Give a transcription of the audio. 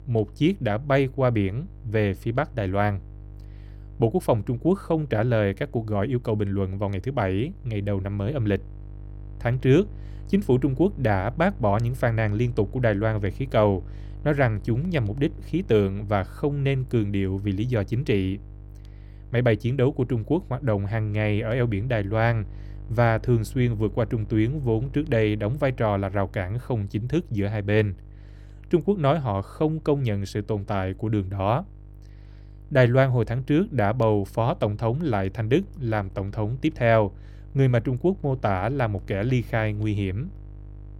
một chiếc đã bay qua biển về phía bắc đài loan bộ quốc phòng trung quốc không trả lời các cuộc gọi yêu cầu bình luận vào ngày thứ bảy ngày đầu năm mới âm lịch tháng trước chính phủ trung quốc đã bác bỏ những phàn nàn liên tục của đài loan về khí cầu nói rằng chúng nhằm mục đích khí tượng và không nên cường điệu vì lý do chính trị Máy bay chiến đấu của Trung Quốc hoạt động hàng ngày ở eo biển Đài Loan và thường xuyên vượt qua trung tuyến vốn trước đây đóng vai trò là rào cản không chính thức giữa hai bên. Trung Quốc nói họ không công nhận sự tồn tại của đường đó. Đài Loan hồi tháng trước đã bầu Phó Tổng thống Lại Thanh Đức làm Tổng thống tiếp theo, người mà Trung Quốc mô tả là một kẻ ly khai nguy hiểm.